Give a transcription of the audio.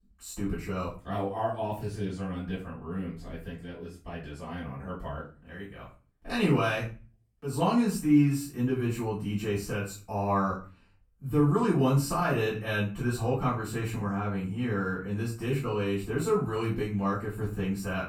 stupid show Oh, our offices are on different rooms i think that was by design on her part there you go anyway as long as these individual dj sets are they're really one-sided and to this whole conversation we're having here in this digital age there's a really big market for things that